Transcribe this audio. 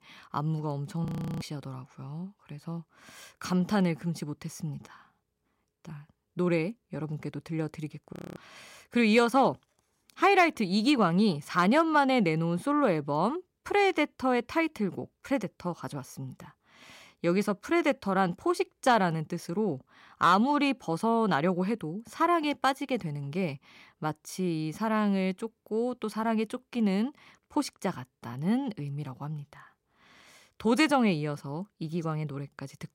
안무가 엄청나게 섹시하더라고요. 그래서 감탄을 금치 못했습니다. 일 노래 여러분께도 들려드리겠고요. 그리고 이어서 하이라이트 이기광이 4년만에 내놓은 솔로 앨범, 프레데터의 타이틀곡, 프레데터 가져왔습니다. 여기서 프레데터란 포식자라는 뜻으로 아무리 벗어나려고 해도 사랑에 빠지게 되는 게 마치 이 사랑을 쫓고 또 사랑에 쫓기는 포식자 같다는 의미라고 합니다. 도재정에 이어서 이기광의 노래까지